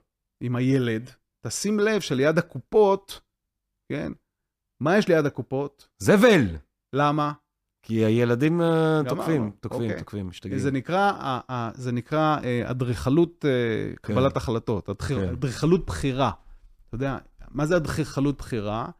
עם הילד, אתה שים לב שליד הקופות, כן? מה יש ליד הקופות? זבל! למה? כי הילדים תוקפים, תוקפים, אוקיי. תוקפים, שתגיד. זה נקרא אדריכלות אה, אה, אה, אה, כן. קבלת החלטות, אדריכלות כן. בחירה. אתה יודע, מה זה אדריכלות בחירה?